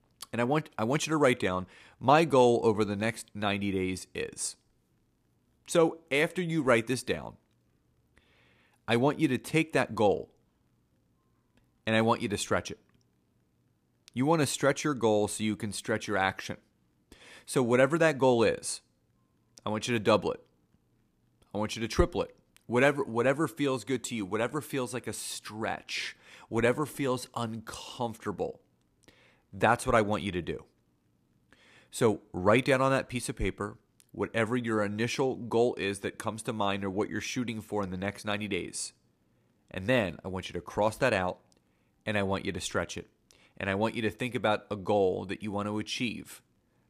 and I want I want you to write down my goal over the next 90 days is. So, after you write this down, I want you to take that goal and I want you to stretch it. You wanna stretch your goal so you can stretch your action. So, whatever that goal is, I want you to double it. I want you to triple it. Whatever, whatever feels good to you, whatever feels like a stretch, whatever feels uncomfortable, that's what I want you to do. So, write down on that piece of paper. Whatever your initial goal is that comes to mind, or what you're shooting for in the next 90 days. And then I want you to cross that out and I want you to stretch it. And I want you to think about a goal that you want to achieve,